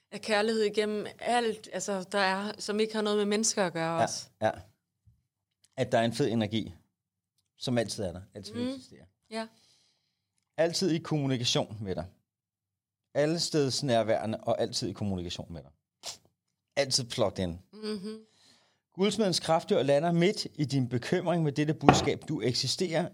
af kærlighed igennem alt, altså, der er, som ikke har noget med mennesker at gøre også. ja, Ja. At der er en fed energi, som altid er der. Altid Ja. Mm. Altid i kommunikation med dig. Alle steds nærværende og altid i kommunikation med dig. Altid plot ind. Mm-hmm. Gudsmændens kraftdyr lander midt i din bekymring med dette budskab. Du eksisterer